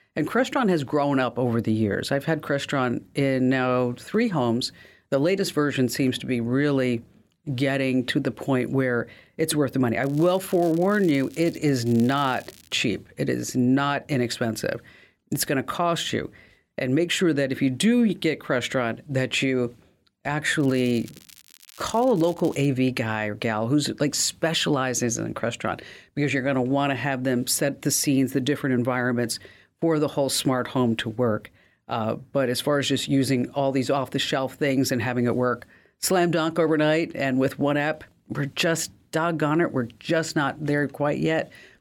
And Crestron has grown up over the years. I've had Crestron in now three homes. The latest version seems to be really getting to the point where it's worth the money. I will forewarn you, it is not cheap. It is not inexpensive. It's going to cost you. And make sure that if you do get Crestron, that you actually call a local av guy or gal who's like specializes in crestron because you're going to want to have them set the scenes the different environments for the whole smart home to work uh, but as far as just using all these off-the-shelf things and having it work slam dunk overnight and with one app we're just doggone it we're just not there quite yet